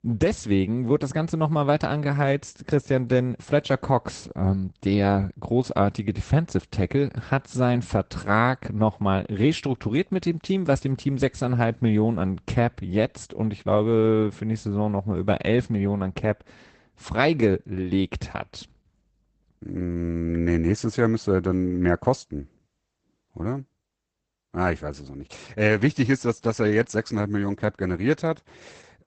Deswegen wird das Ganze nochmal weiter angeheizt, Christian, denn Fletcher Cox, der großartige Defensive-Tackle, hat seinen Vertrag nochmal restrukturiert mit dem Team, was dem Team 6,5 Millionen an Cap jetzt und ich glaube für nächste Saison nochmal über 11 Millionen an Cap freigelegt hat. Nee, nächstes Jahr müsste er dann mehr kosten, oder? Ah, ich weiß es noch nicht. Äh, wichtig ist, dass, dass er jetzt 6,5 Millionen Cap generiert hat